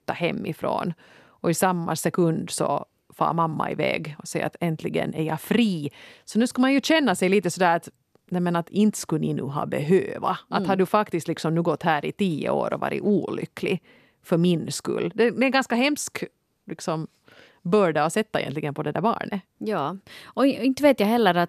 hemifrån och i samma sekund så far mamma iväg och säger att äntligen är jag fri. Så nu ska man ju känna sig lite sådär att Nej men att inte skulle ni nu ha behöva att mm. Har du faktiskt liksom nu gått här i tio år och varit olycklig för min skull. Det är en ganska hemsk liksom, börda att sätta egentligen på det där barnet. Ja. Och inte vet jag heller